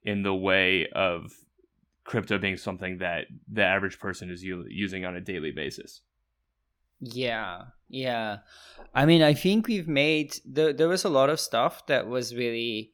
in the way of crypto being something that the average person is u- using on a daily basis yeah yeah i mean i think we've made the, there was a lot of stuff that was really